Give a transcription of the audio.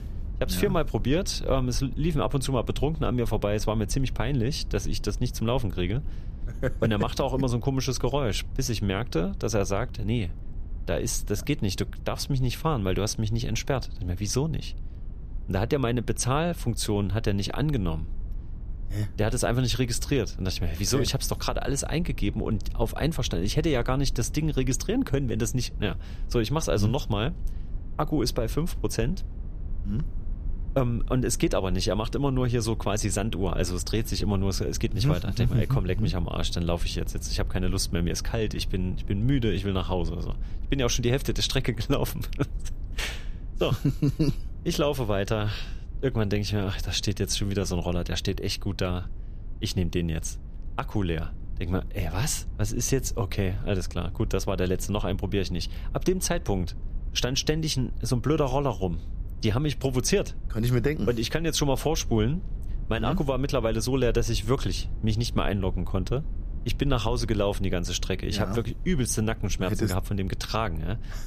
Ich habe es ja. viermal probiert. Es liefen ab und zu mal betrunken an mir vorbei. Es war mir ziemlich peinlich, dass ich das nicht zum Laufen kriege. Und er machte auch immer so ein komisches Geräusch, bis ich merkte, dass er sagte, nee, da ist, das ja. geht nicht. Du darfst mich nicht fahren, weil du hast mich nicht entsperrt. Da dachte ich, wieso nicht? Und da hat ja meine Bezahlfunktion hat der nicht angenommen. Ja. Der hat es einfach nicht registriert. Und dann dachte ich mir, wieso? Ja. Ich habe es doch gerade alles eingegeben und auf einverstanden. Ich hätte ja gar nicht das Ding registrieren können, wenn das nicht. Ja. So, ich mache es also mhm. noch mal. Akku ist bei 5%. Mhm. Um, und es geht aber nicht. Er macht immer nur hier so quasi Sanduhr. Also es dreht sich immer nur. so, Es geht nicht weiter. Denkt mal, ey, komm, leck mich am Arsch. Dann laufe ich jetzt jetzt. Ich habe keine Lust mehr. Mir ist kalt. Ich bin ich bin müde. Ich will nach Hause. So. Ich bin ja auch schon die Hälfte der Strecke gelaufen. So, ich laufe weiter. Irgendwann denke ich mir, ach, da steht jetzt schon wieder so ein Roller. Der steht echt gut da. Ich nehme den jetzt. Akku leer. denke mal, ey, was? Was ist jetzt? Okay, alles klar. Gut, das war der letzte. Noch einen probiere ich nicht. Ab dem Zeitpunkt stand ständig so ein blöder Roller rum. Die haben mich provoziert. Kann ich mir denken. Und ich kann jetzt schon mal vorspulen, mein mhm. Akku war mittlerweile so leer, dass ich wirklich mich nicht mehr einloggen konnte. Ich bin nach Hause gelaufen die ganze Strecke. Ich ja. habe wirklich übelste Nackenschmerzen Hättest gehabt von dem getragen, ja.